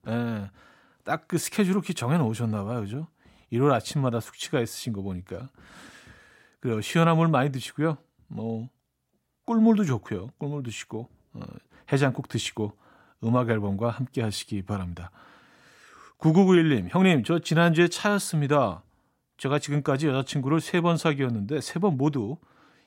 예, 딱그 스케줄을 정해놓으셨나 봐요. 그죠? 1월 아침마다 숙취가 있으신 거 보니까. 그래고 시원한 물 많이 드시고요. 뭐, 꿀물도 좋고요. 꿀물 드시고, 어, 해장국 드시고, 음악 앨범과 함께 하시기 바랍니다. 9991님, 형님, 저 지난주에 차였습니다. 제가 지금까지 여자친구를 세번 사귀었는데, 세번 모두